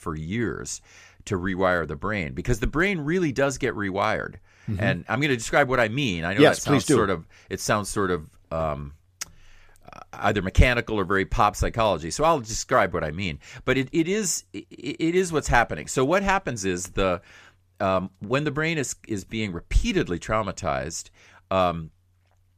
for years to rewire the brain because the brain really does get rewired mm-hmm. and I'm going to describe what I mean I know yes, that sounds sort of it sounds sort of um either mechanical or very pop psychology so i'll describe what i mean but it, it, is, it, it is what's happening so what happens is the um, when the brain is, is being repeatedly traumatized um, uh,